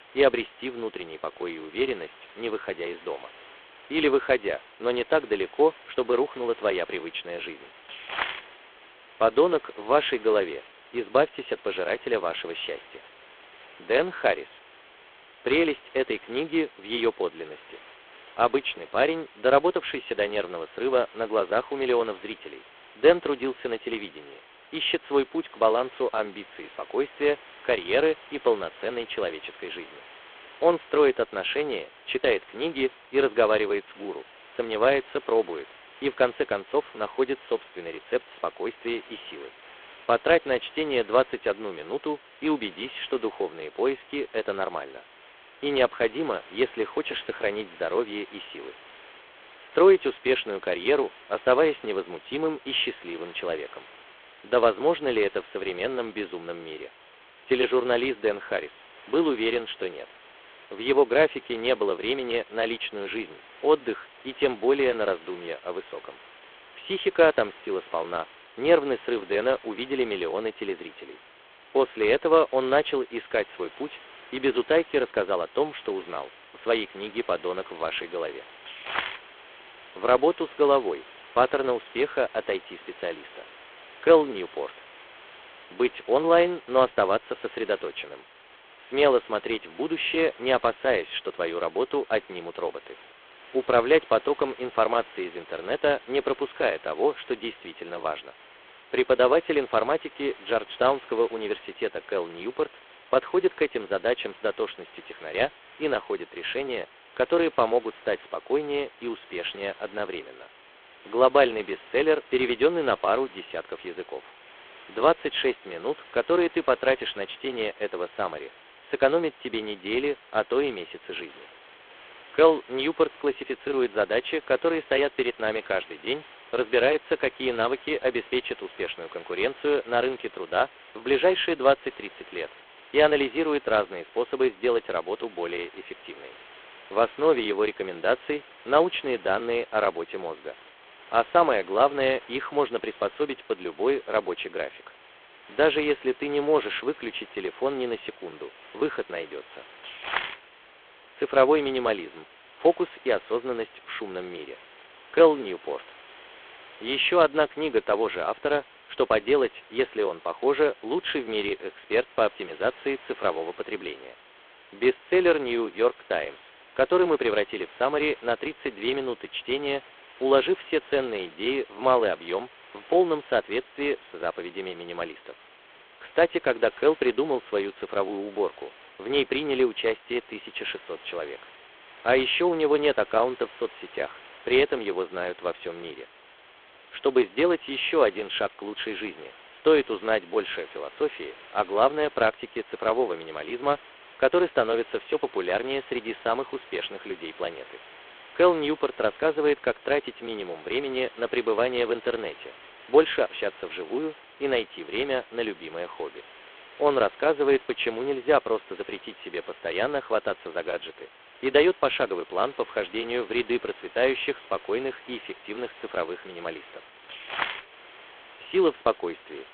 и обрести внутренний покой и уверенность, не выходя из дома. Или выходя, но не так далеко, чтобы рухнула твоя привычная жизнь. Подонок в вашей голове. Избавьтесь от пожирателя вашего счастья. Дэн Харрис. Прелесть этой книги в ее подлинности. Обычный парень, доработавшийся до нервного срыва на глазах у миллионов зрителей, Дэн трудился на телевидении, ищет свой путь к балансу амбиций и спокойствия, карьеры и полноценной человеческой жизни. Он строит отношения, читает книги и разговаривает с гуру, сомневается, пробует, и в конце концов находит собственный рецепт спокойствия и силы. Потрать на чтение 21 минуту и убедись, что духовные поиски ⁇ это нормально и необходимо, если хочешь сохранить здоровье и силы. Строить успешную карьеру, оставаясь невозмутимым и счастливым человеком. Да возможно ли это в современном безумном мире? Тележурналист Дэн Харрис был уверен, что нет. В его графике не было времени на личную жизнь, отдых и тем более на раздумья о высоком. Психика отомстила сполна, нервный срыв Дэна увидели миллионы телезрителей. После этого он начал искать свой путь, и без утайки рассказал о том, что узнал, в своей книге «Подонок в вашей голове». В работу с головой, паттерна успеха от IT-специалиста. Кэл Ньюпорт. Быть онлайн, но оставаться сосредоточенным. Смело смотреть в будущее, не опасаясь, что твою работу отнимут роботы. Управлять потоком информации из интернета, не пропуская того, что действительно важно. Преподаватель информатики Джорджтаунского университета Кэл Ньюпорт подходит к этим задачам с дотошностью технаря и находит решения, которые помогут стать спокойнее и успешнее одновременно. Глобальный бестселлер, переведенный на пару десятков языков. 26 минут, которые ты потратишь на чтение этого саммари, сэкономит тебе недели, а то и месяцы жизни. Кэл Ньюпорт классифицирует задачи, которые стоят перед нами каждый день, разбирается, какие навыки обеспечат успешную конкуренцию на рынке труда в ближайшие 20-30 лет, и анализирует разные способы сделать работу более эффективной. В основе его рекомендаций – научные данные о работе мозга. А самое главное, их можно приспособить под любой рабочий график. Даже если ты не можешь выключить телефон ни на секунду, выход найдется. Цифровой минимализм, фокус и осознанность в шумном мире. Кэл Ньюпорт. Еще одна книга того же автора что поделать, если он, похоже, лучший в мире эксперт по оптимизации цифрового потребления. Бестселлер New York Times, который мы превратили в Самаре на 32 минуты чтения, уложив все ценные идеи в малый объем, в полном соответствии с заповедями минималистов. Кстати, когда Кэл придумал свою цифровую уборку, в ней приняли участие 1600 человек. А еще у него нет аккаунта в соцсетях, при этом его знают во всем мире. Чтобы сделать еще один шаг к лучшей жизни, стоит узнать больше о философии, а главное – практике цифрового минимализма, который становится все популярнее среди самых успешных людей планеты. Кэл Ньюпорт рассказывает, как тратить минимум времени на пребывание в интернете, больше общаться вживую и найти время на любимое хобби. Он рассказывает, почему нельзя просто запретить себе постоянно хвататься за гаджеты, и дает пошаговый план по вхождению в ряды процветающих, спокойных и эффективных цифровых минималистов. Сила в спокойствии,